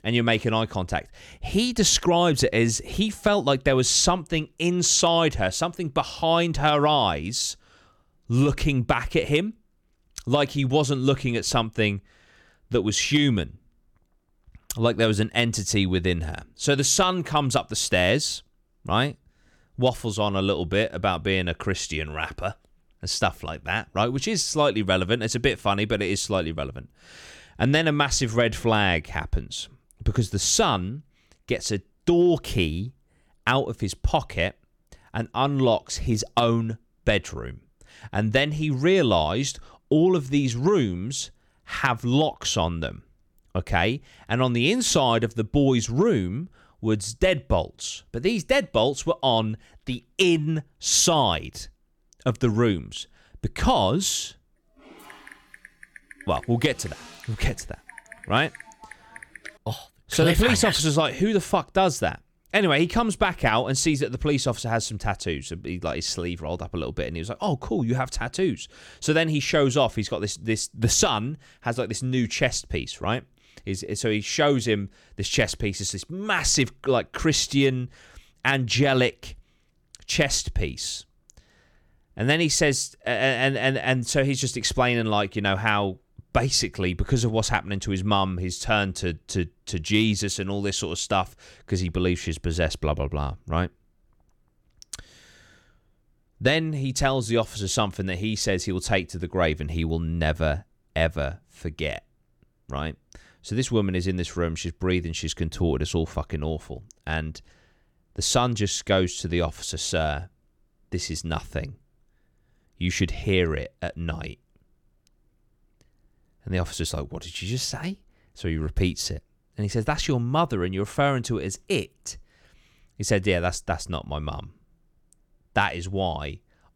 and you make an eye contact. He describes it as he felt like there was something inside her, something behind her eyes, looking back at him, like he wasn't looking at something that was human. Like there was an entity within her. So the sun comes up the stairs, right? Waffles on a little bit about being a Christian rapper and stuff like that, right? Which is slightly relevant. It's a bit funny, but it is slightly relevant. And then a massive red flag happens. Because the son gets a door key out of his pocket and unlocks his own bedroom. And then he realized all of these rooms have locks on them. Okay? And on the inside of the boy's room was deadbolts. But these deadbolts were on the inside of the rooms. Because well, we'll get to that. We'll get to that. Right? Oh, so Can the police officer's us? like, who the fuck does that? Anyway, he comes back out and sees that the police officer has some tattoos. He's like his sleeve rolled up a little bit and he was like, Oh, cool, you have tattoos. So then he shows off, he's got this this the son has like this new chest piece, right? He's, so he shows him this chest piece. It's this massive like Christian, angelic chest piece. And then he says and and, and, and so he's just explaining, like, you know, how basically because of what's happening to his mum he's turned to to to Jesus and all this sort of stuff because he believes she's possessed blah blah blah right then he tells the officer something that he says he will take to the grave and he will never ever forget right so this woman is in this room she's breathing she's contorted it's all fucking awful and the son just goes to the officer sir this is nothing you should hear it at night and the officer's like, what did you just say? So he repeats it. And he says, That's your mother, and you're referring to it as it. He said, Yeah, that's that's not my mum. That is why